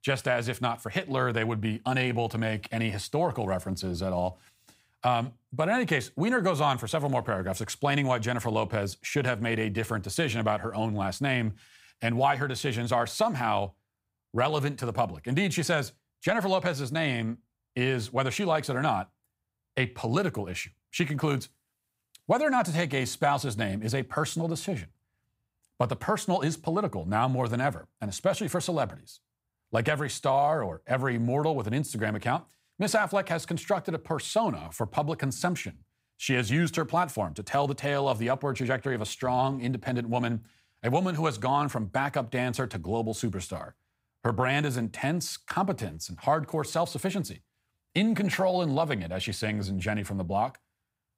just as if not for Hitler, they would be unable to make any historical references at all. Um, but in any case, Wiener goes on for several more paragraphs explaining why Jennifer Lopez should have made a different decision about her own last name and why her decisions are somehow relevant to the public. Indeed, she says Jennifer Lopez's name is, whether she likes it or not, a political issue. She concludes, whether or not to take a spouse's name is a personal decision. But the personal is political now more than ever, and especially for celebrities. Like every star or every mortal with an Instagram account, Miss Affleck has constructed a persona for public consumption. She has used her platform to tell the tale of the upward trajectory of a strong, independent woman, a woman who has gone from backup dancer to global superstar. Her brand is intense competence and hardcore self-sufficiency. In control and loving it as she sings in Jenny from the Block.